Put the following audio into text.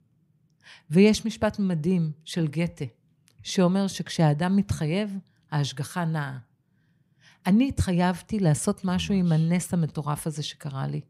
ויש משפט מדהים של גתה, שאומר שכשהאדם מתחייב, ההשגחה נעה. אני התחייבתי לעשות משהו עם הנס המטורף הזה שקרה לי,